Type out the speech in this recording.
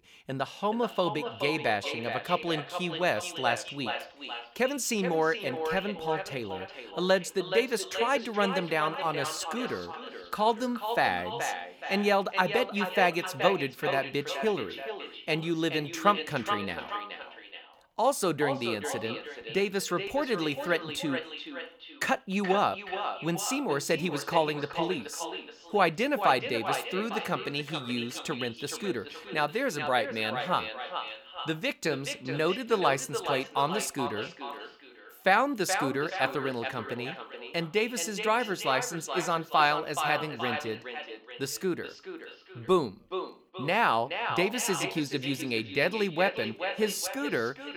and the homophobic gay bashing of a couple in Key West last week. Kevin Seymour and Kevin Paul Taylor alleged that Davis tried to run them down on a scooter, called them fags, and yelled, I bet you faggots voted for that bitch Hillary. And you live in Trump country now. Also during the incident, Davis reportedly threatened to Cut you up when Seymour said he was calling the police, who identified Davis through the company he used to rent the scooter. Now, there's a bright man, huh? The victims noted the license plate on the scooter, found the scooter at the rental company, and Davis's driver's license is on file as having rented the scooter. Boom. Now, Davis is accused of using a deadly weapon, his scooter,